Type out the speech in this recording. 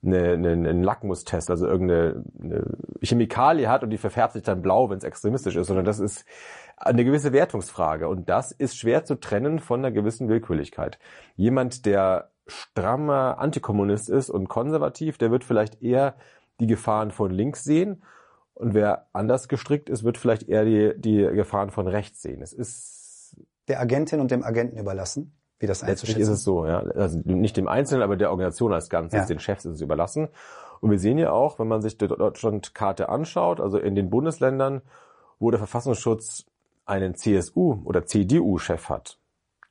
Eine, eine, einen Lackmustest, also irgendeine Chemikalie hat und die verfärbt sich dann blau, wenn es extremistisch ist. Sondern das ist eine gewisse Wertungsfrage und das ist schwer zu trennen von einer gewissen Willkürlichkeit. Jemand, der strammer Antikommunist ist und konservativ, der wird vielleicht eher die Gefahren von links sehen und wer anders gestrickt ist, wird vielleicht eher die, die Gefahren von rechts sehen. Es ist der Agentin und dem Agenten überlassen. Wie das Letztlich ist. Es so, ja? also nicht dem Einzelnen, aber der Organisation als Ganzes, ja. den Chefs ist es überlassen. Und wir sehen ja auch, wenn man sich die Deutschlandkarte anschaut, also in den Bundesländern, wo der Verfassungsschutz einen CSU- oder CDU-Chef hat,